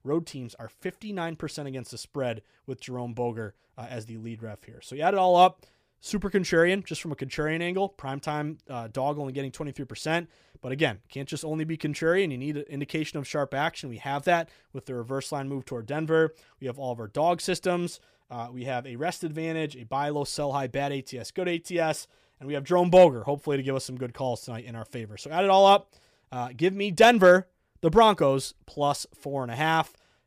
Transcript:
Road teams are 59% against the spread with Jerome Boger uh, as the lead ref here. So you add it all up. Super contrarian, just from a contrarian angle. Primetime uh, dog only getting 23%. But again, can't just only be contrarian. You need an indication of sharp action. We have that with the reverse line move toward Denver. We have all of our dog systems. Uh, we have a rest advantage, a buy low, sell high, bad ATS, good ATS. And we have Jerome Boger, hopefully to give us some good calls tonight in our favor. So add it all up. Uh, give me Denver. The Broncos plus four and a half.